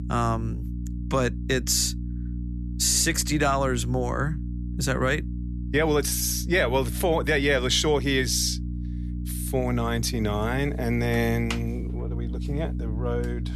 but it's Sixty dollars more. Is that right? Yeah, well it's yeah, well the four yeah, yeah the shore here is four ninety-nine. And then what are we looking at? The road